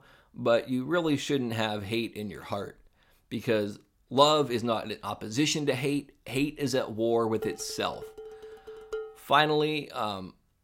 but you really shouldn't have hate in your heart because Love is not in opposition to hate. Hate is at war with itself. Finally, um,